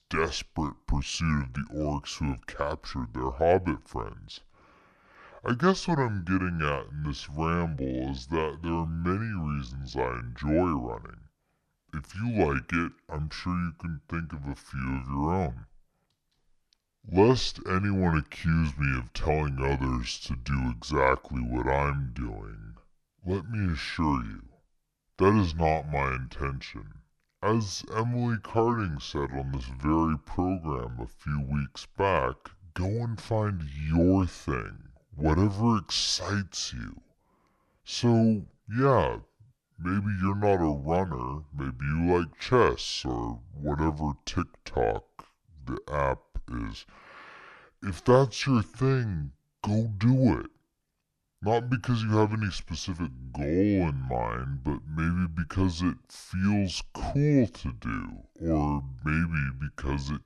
desperate pursuit of the orcs who have captured their hobbit friends. I guess what I'm getting at in this ramble is that there are many reasons I enjoy running. If you like it, I'm sure you can think of a few of your own. Lest anyone accuse me of telling others to do exactly what I'm doing, let me assure you, that is not my intention. As Emily Carding said on this very program a few weeks back go and find your thing, whatever excites you. So, yeah, maybe you're not a runner. Maybe you like chess or whatever TikTok the app is. If that's your thing, go do it. Not because you have any specific goal in mind, but maybe because it feels cool to do, or maybe because it